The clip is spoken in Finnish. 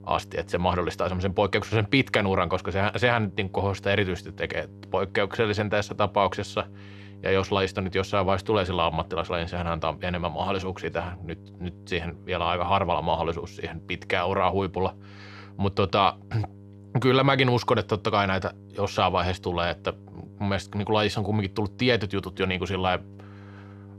asti. Että se mahdollistaa semmoisen poikkeuksellisen pitkän uran, koska sehän, sehän niin kohosta erityisesti tekee poikkeuksellisen tässä tapauksessa. Ja jos laista nyt jossain vaiheessa tulee sillä ammattilaislajin, niin sehän antaa enemmän mahdollisuuksia tähän. Nyt, nyt siihen vielä aika harvalla mahdollisuus siihen pitkää uraa huipulla. Mutta tota, kyllä mäkin uskon, että totta kai näitä jossain vaiheessa tulee. Että mun mielestä niin lajissa on kumminkin tullut tietyt jutut jo niin kuin, sillain,